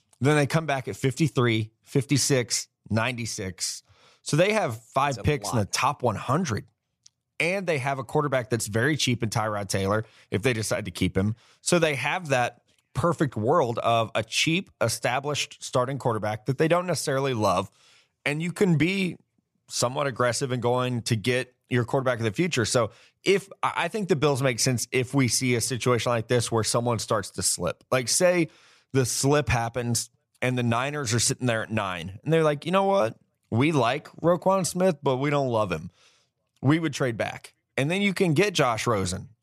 then they come back at 53, 56, 96 so they have five picks lot. in the top 100 and they have a quarterback that's very cheap in tyrod taylor if they decide to keep him so they have that perfect world of a cheap established starting quarterback that they don't necessarily love and you can be somewhat aggressive in going to get your quarterback of the future so if i think the bills make sense if we see a situation like this where someone starts to slip like say the slip happens and the niners are sitting there at nine and they're like you know what we like Roquan Smith, but we don't love him. We would trade back. And then you can get Josh Rosen